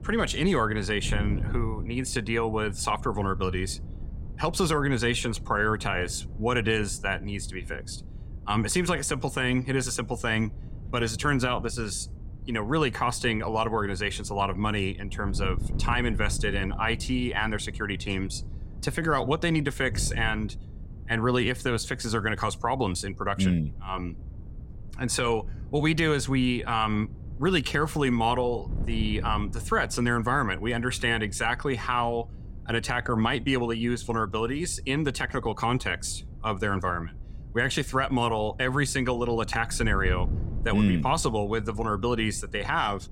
pretty much any organization who needs to deal with software vulnerabilities helps those organizations prioritize what it is that needs to be fixed um, it seems like a simple thing it is a simple thing but as it turns out this is you know really costing a lot of organizations a lot of money in terms of time invested in IT and their security teams to figure out what they need to fix and and really if those fixes are going to cause problems in production mm. um and so what we do is we um really carefully model the um the threats in their environment we understand exactly how an attacker might be able to use vulnerabilities in the technical context of their environment we actually threat model every single little attack scenario that would mm. be possible with the vulnerabilities that they have